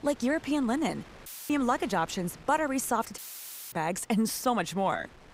like european linen Premium luggage options, buttery soft Italian bags, and so much more,